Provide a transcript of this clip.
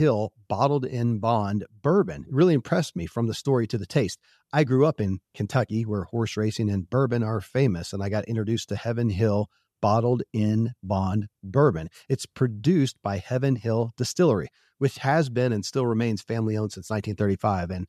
bottled in bond bourbon it really impressed me from the story to the taste. I grew up in Kentucky where horse racing and bourbon are famous and I got introduced to Heaven Hill Bottled in Bond bourbon. It's produced by Heaven Hill Distillery, which has been and still remains family owned since 1935. And